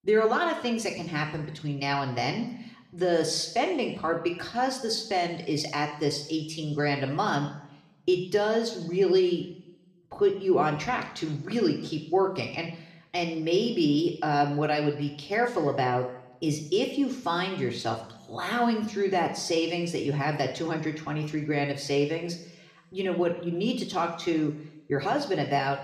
there are a lot of things that can happen between now and then the spending part because the spend is at this 18 grand a month it does really put you on track to really keep working and, and maybe um, what i would be careful about is if you find yourself plowing through that savings that you have that 223 grand of savings you know what you need to talk to your husband about